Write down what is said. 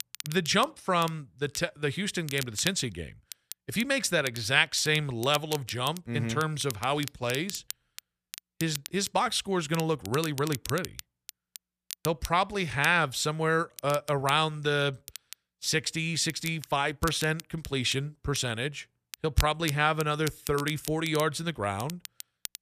the jump from the t- the Houston game to the Cincy game, if he makes that exact same level of jump mm-hmm. in terms of how he plays, his his box score is going to look really, really pretty. he will probably have somewhere uh, around the. 60, 65% completion percentage. He'll probably have another 30, 40 yards in the ground.